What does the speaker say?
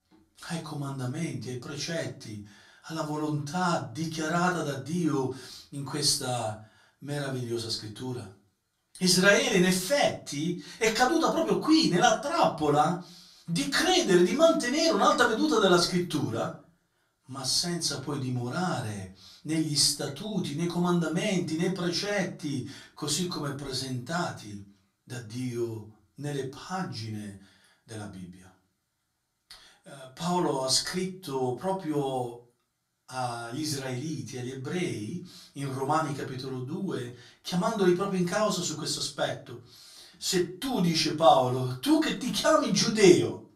ai comandamenti, ai precetti, alla volontà dichiarata da Dio in questa meravigliosa scrittura. Israele in effetti è caduta proprio qui nella trappola di credere, di mantenere un'alta veduta della scrittura, ma senza poi dimorare negli statuti, nei comandamenti, nei precetti, così come presentati da Dio nelle pagine della Bibbia. Paolo ha scritto proprio agli israeliti, agli ebrei, in Romani capitolo 2, chiamandoli proprio in causa su questo aspetto. Se tu, dice Paolo, tu che ti chiami giudeo